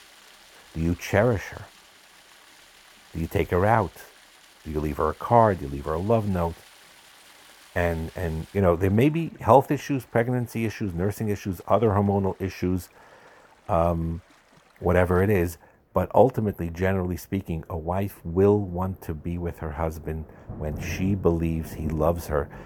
Do you cherish her? Do you take her out? Do you leave her a card? Do you leave her a love note? And and you know, there may be health issues, pregnancy issues, nursing issues, other hormonal issues, um, whatever it is, but ultimately, generally speaking, a wife will want to be with her husband when she believes he loves her.